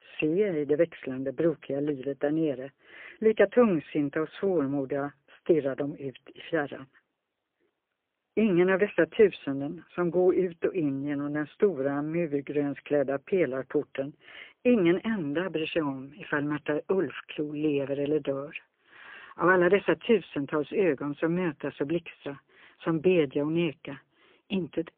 Se i det växlande, brokiga livet där nere. Lika tungsinta och svårmoda stirrar de ut i fjärran. Ingen av dessa tusenden som går ut och in genom den stora murgrönsklädda pelarporten. Ingen enda bryr sig om ifall Märta Ulfklo lever eller dör. Av alla dessa tusentals ögon som mötas och blixtra, som bedja och neka, inte ett